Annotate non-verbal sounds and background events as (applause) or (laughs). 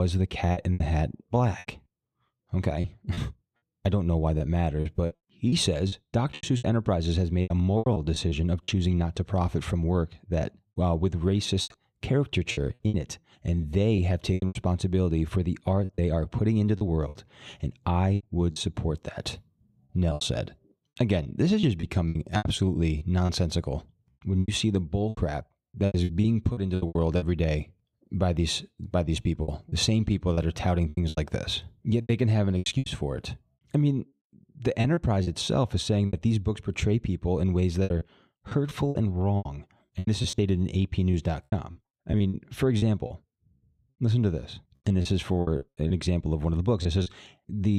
the Cat in the Hat Black Okay. (laughs) I don't know why that matters, but he says Dr. Seuss Enterprises has made a moral decision of choosing not to profit from work that, while with racist caricature in it, and they have taken responsibility for the art they are putting into the world, and I would support that. Nell said. Again, this is just becoming absolutely nonsensical when you see the bullcrap that is being put into the world every day. By these, by these people, the same people that are touting things like this. Yet they can have an excuse for it. I mean, the enterprise itself is saying that these books portray people in ways that are hurtful and wrong. And this is stated in APnews.com. I mean, for example, listen to this. And this is for an example of one of the books. It says the,